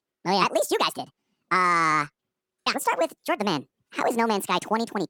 oh yeah at least you guys did uh yeah let's start with jordan the man how is no man's sky